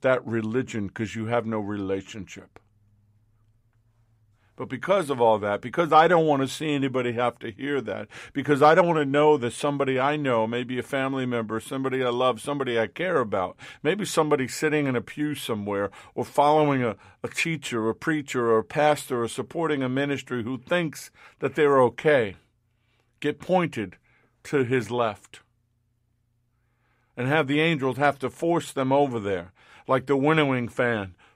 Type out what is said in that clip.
that religion because you have no relationship. But because of all that, because I don't want to see anybody have to hear that, because I don't want to know that somebody I know, maybe a family member, somebody I love, somebody I care about, maybe somebody sitting in a pew somewhere, or following a, a teacher or a preacher or a pastor or supporting a ministry who thinks that they're okay, get pointed to his left. And have the angels have to force them over there, like the winnowing fan,